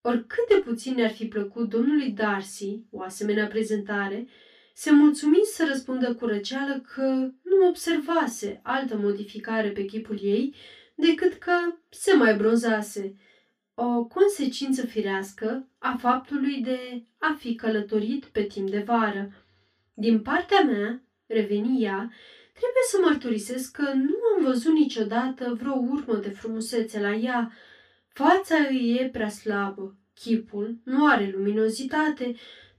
Oricât de puțin ne-ar fi plăcut domnului Darcy, o asemenea prezentare, se mulțumi să răspundă cu răceală că nu observase altă modificare pe chipul ei decât că se mai bronzase. O consecință firească a faptului de a fi călătorit pe timp de vară. Din partea mea, revenia, trebuie să mărturisesc că nu am văzut niciodată vreo urmă de frumusețe la ea. Fața îi e prea slabă, chipul nu are luminozitate,